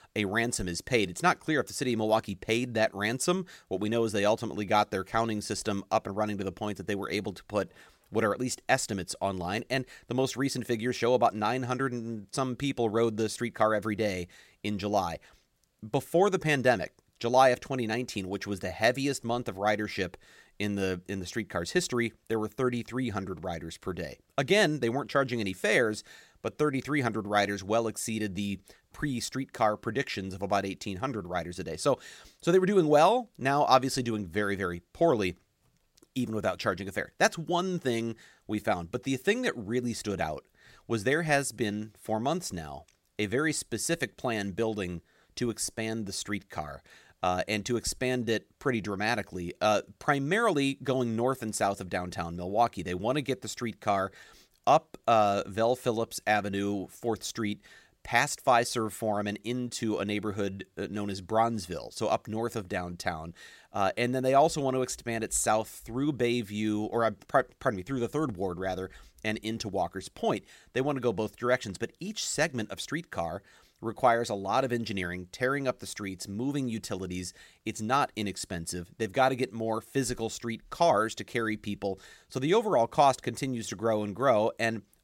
a ransom is paid. It's not clear if the city of Milwaukee paid that ransom. What we know is they ultimately got their counting system up and running to the point that they were able to put what are at least estimates online and the most recent figures show about 900 and some people rode the streetcar every day in july before the pandemic july of 2019 which was the heaviest month of ridership in the in the streetcar's history there were 3300 riders per day again they weren't charging any fares but 3300 riders well exceeded the pre-streetcar predictions of about 1800 riders a day so so they were doing well now obviously doing very very poorly even without charging a fare. That's one thing we found. But the thing that really stood out was there has been for months now a very specific plan building to expand the streetcar uh, and to expand it pretty dramatically, uh, primarily going north and south of downtown Milwaukee. They want to get the streetcar up uh, Vell Phillips Avenue, 4th Street, Past Fiserv Forum and into a neighborhood known as Bronzeville, so up north of downtown, uh, and then they also want to expand it south through Bayview, or uh, p- pardon me, through the Third Ward rather, and into Walker's Point. They want to go both directions, but each segment of streetcar requires a lot of engineering, tearing up the streets, moving utilities. It's not inexpensive. They've got to get more physical streetcars to carry people, so the overall cost continues to grow and grow. And